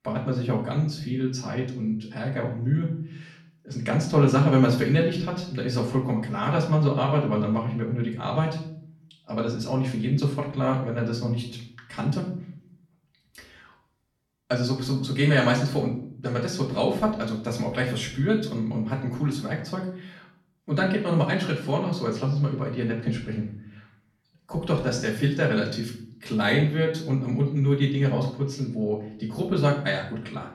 man sich auch ganz viel Zeit und Ärger und Mühe. Das ist eine ganz tolle Sache, wenn man es verinnerlicht hat. Und dann ist es auch vollkommen klar, dass man so arbeitet, weil dann mache ich mir unnötig Arbeit. Aber das ist auch nicht für jeden sofort klar, wenn er das noch nicht kannte. Also so, so, so gehen wir ja meistens vor. Und wenn man das so drauf hat, also dass man auch gleich was spürt und, und hat ein cooles Werkzeug. Und dann geht man noch mal einen Schritt vorne. So, jetzt lass uns mal über Napkin sprechen. Guck doch, dass der Filter relativ klein wird und am unten nur die Dinge rausputzen, wo die Gruppe sagt: Ah ja, gut, klar,